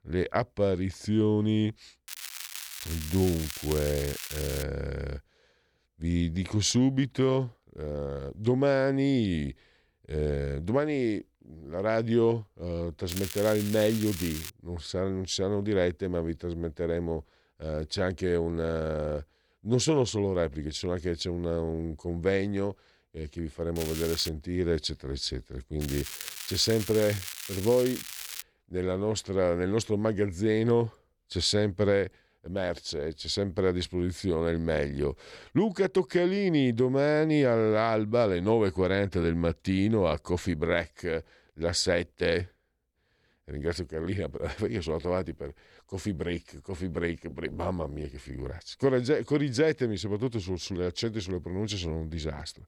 le apparizioni, dunque, eh, vi dico subito, eh, domani, eh, domani la radio eh, trasmetterà il meglio di, non saranno dirette ma vi trasmetteremo, eh, c'è anche una... Non sono solo repliche, sono anche, c'è anche un convegno eh, che vi faremo vedere e sentire, eccetera, eccetera. Quindi c'è sempre per voi nella nostra, nel nostro magazzino, c'è sempre merce, c'è sempre a disposizione il meglio. Luca Toccalini domani all'alba alle 9.40 del mattino, a Coffee Break, la 7. Ringrazio Carolina, perché io sono trovati per coffee break, coffee break, break. mamma mia che figuracci. Corriggetemi, soprattutto sulle su, accenti e sulle pronunce sono un disastro.